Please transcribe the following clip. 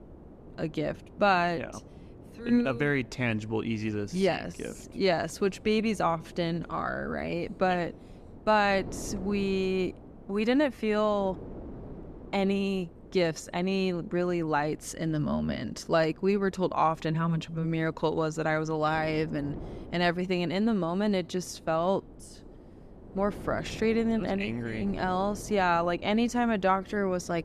A gift, but yeah. through... a very tangible, easy list. Yes. Gift. Yes. Which babies often are, right? But but we we didn't feel any gifts, any really lights in the moment. Like we were told often how much of a miracle it was that I was alive and, and everything. And in the moment, it just felt more frustrating than anything angry. else. Yeah. Like anytime a doctor was